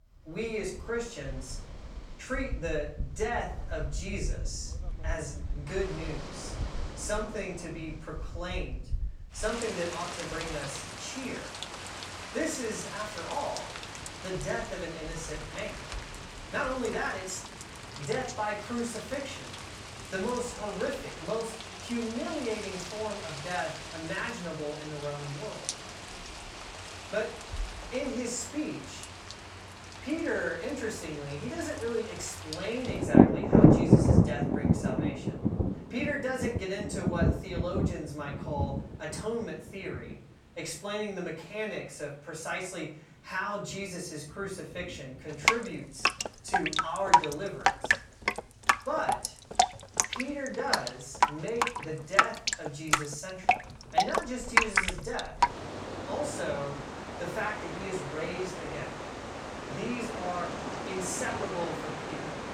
we as Christians treat the death of Jesus as good news, something to be proclaimed, something that ought to bring us cheer. This is, after all, the death of an innocent man. Not only that, it's death by crucifixion, the most horrific, most humiliating form of death imaginable in the Roman world. But in his speech, Peter, interestingly, he doesn't really explain exactly how Jesus' death brings salvation. Peter doesn't get into what theologians might call atonement theory, explaining the mechanics of precisely how Jesus' crucifixion contributes to our deliverance. But Peter does make the death of Jesus central, and not just Jesus's death, also, the fact that he is raised again. These are inseparable for Peter.